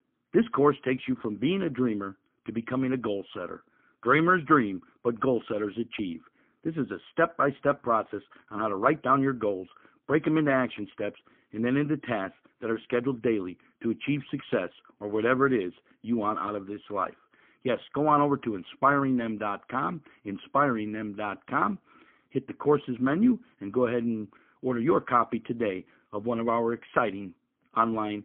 This course takes you from being a dreamer to becoming a goal setter. Dreamers dream, but goal setters achieve. This is a step-by-step process on how to write down your goals, break them into action steps, and then into tasks that are scheduled daily to achieve success or whatever it is you want out of this life. Yes, go on over to inspiringthem.com, inspiringthem.com. Hit the courses menu and go ahead and order your copy today of one of our exciting online